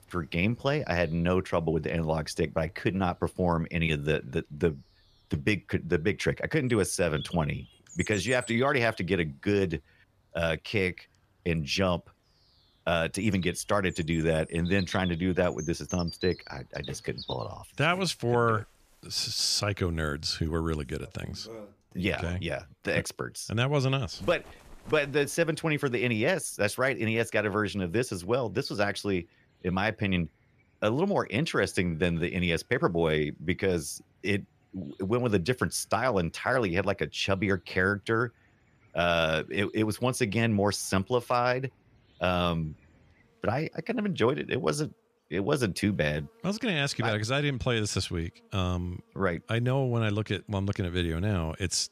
for gameplay i had no trouble with the analog stick but i could not perform any of the, the the the big the big trick i couldn't do a 720 because you have to you already have to get a good uh, kick and jump uh, to even get started to do that, and then trying to do that with this thumbstick, I, I just couldn't pull it off. It's that really was for better. psycho nerds who were really good at things. Yeah, okay? yeah, the but, experts, and that wasn't us. But but the seven twenty for the NES, that's right. NES got a version of this as well. This was actually, in my opinion, a little more interesting than the NES Paperboy because it, it went with a different style entirely. It Had like a chubbier character. Uh, it, it was once again more simplified um but i i kind of enjoyed it it wasn't it wasn't too bad i was going to ask you I, about it because i didn't play this this week um right i know when i look at when i'm looking at video now it's